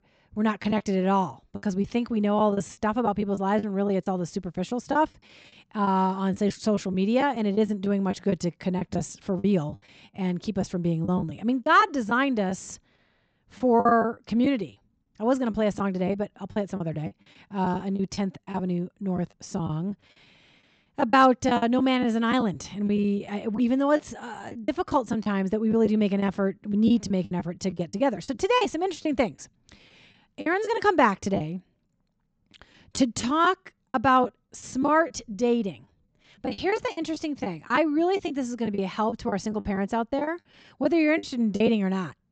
we're not connected at all because we think we know all this stuff about people's lives and really it's all the superficial stuff uh, on social media and it isn't doing much good to connect us for real and keep us from being lonely i mean god designed us for community i was going to play a song today but i'll play it some other day uh, a new 10th avenue north song about uh, no man is an island. And we, uh, even though it's uh, difficult sometimes, that we really do make an effort, we need to make an effort to get together. So, today, some interesting things. Aaron's gonna come back today to talk about smart dating. But here's the interesting thing I really think this is gonna be a help to our single parents out there, whether you're interested in dating or not,